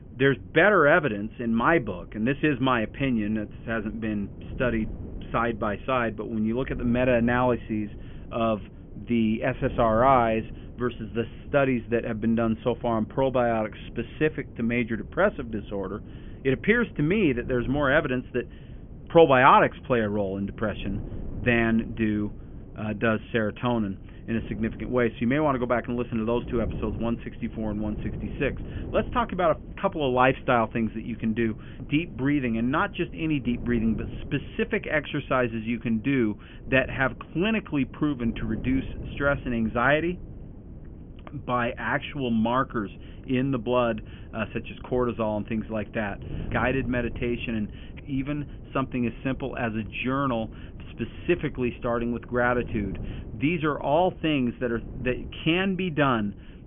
There's better evidence in my book, and this is my opinion, it hasn't been studied. Side by side, but when you look at the meta analyses of the SSRIs versus the studies that have been done so far on probiotics specific to major depressive disorder, it appears to me that there's more evidence that probiotics play a role in depression than do. Uh, does serotonin in a significant way. So you may want to go back and listen to those two episodes, 164 and 166. Let's talk about a couple of lifestyle things that you can do. Deep breathing, and not just any deep breathing, but specific exercises you can do that have clinically proven to reduce stress and anxiety by actual markers in the blood, uh, such as cortisol and things like that. guided meditation and even something as simple as a journal, specifically starting with gratitude. These are all things that, are, that can be done